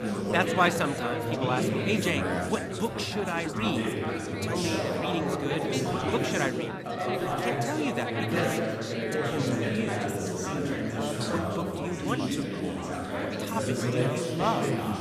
That's why sometimes people ask me, "AJ, what book should I read?" You tell me that reading's good, "What book should I read?" Well, I can't tell you that because it depends on you. What what book do you want to read? What topics do you love?